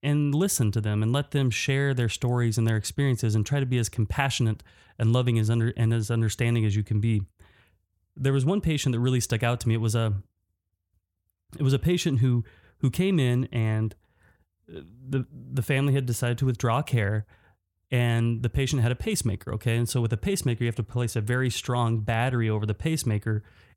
and listen to them and let them share their stories and their experiences and try to be as compassionate and loving as under, and as understanding as you can be there was one patient that really stuck out to me it was a it was a patient who who came in and the the family had decided to withdraw care and the patient had a pacemaker okay and so with a pacemaker you have to place a very strong battery over the pacemaker